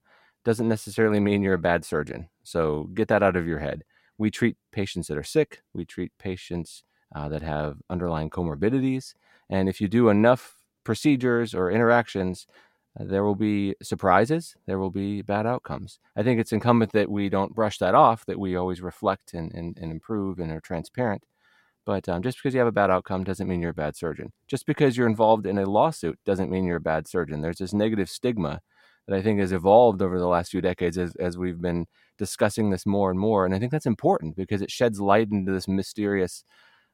doesn't necessarily mean you're a bad surgeon. So get that out of your head. We treat patients that are sick, we treat patients uh, that have underlying comorbidities. And if you do enough procedures or interactions, there will be surprises, there will be bad outcomes. I think it's incumbent that we don't brush that off, that we always reflect and, and, and improve and are transparent. But um, just because you have a bad outcome doesn't mean you're a bad surgeon. Just because you're involved in a lawsuit doesn't mean you're a bad surgeon. There's this negative stigma that I think has evolved over the last few decades as, as we've been discussing this more and more. And I think that's important because it sheds light into this mysterious